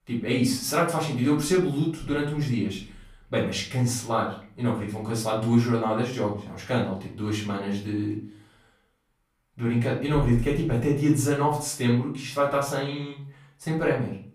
Tipo, é isso. Será que faz sentido? Eu percebo luto durante uns dias. Bem, mas cancelar. Eu não acredito que vão cancelar duas jornadas de jogos. É um escândalo. Tipo, duas semanas de. Durante... Eu não acredito que é tipo até dia 19 de setembro que isto vai estar sem. Sem Premier.